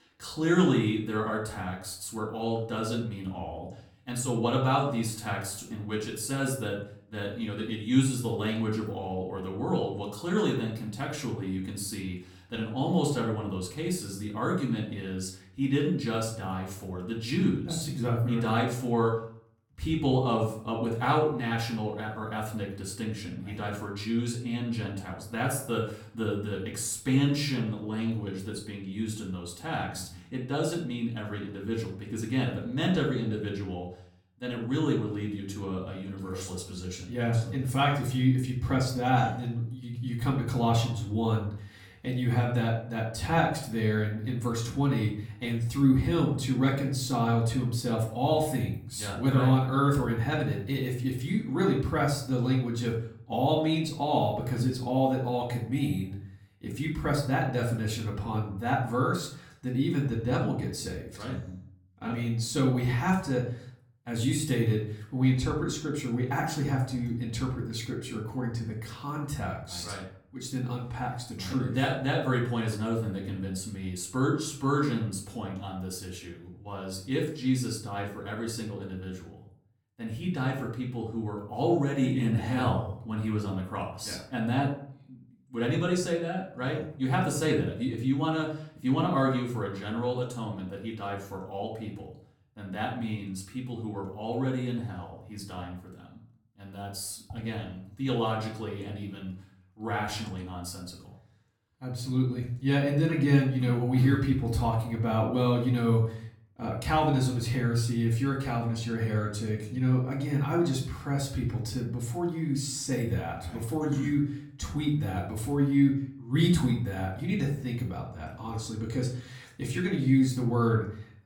Clearly, there are texts where all doesn't mean all. And so, what about these texts in which it says that that you know that it uses the language of all or the world? Well, clearly, then contextually, you can see that in almost every one of those cases, the argument is he didn't just die for the Jews. That's exactly he right. He died for. People of uh, without national or ethnic distinction. Right. He died for Jews and Gentiles. That's the the the expansion language that's being used in those texts. Mm-hmm. It doesn't mean every individual, because again, if it meant every individual. Then it really would lead you to a, a universalist position. Yeah. Absolutely. In fact, if you if you press that, then you, you come to Colossians 1 and you have that, that text there in, in verse 20, and through him to reconcile to himself all things, yeah, whether right. on earth or in heaven. If if you really press the language of all means all because mm-hmm. it's all that all could mean, if you press that definition upon that verse, then even the devil gets saved. Right. I yep. mean, so we have to. As you stated, when we interpret scripture, we actually have to interpret the scripture according to the context, right. which then unpacks the and truth. That, that very point is another thing that convinced me. Spur- Spurgeon's point on this issue was if Jesus died for every single individual, then he died for people who were already in, in hell. hell when he was on the cross. Yeah. And that would anybody say that, right? No. You have to say that if you want to if you want to argue for a general atonement that he died for all people then that means people who are already in hell he's dying for them and that's again theologically and even rationally nonsensical absolutely yeah and then again you know when we hear people talking about well you know uh, calvinism is heresy if you're a calvinist you're a heretic you know again i would just press people to before you say that right. before you tweet that before you retweet that you need to think about that honestly because if you're going to use the word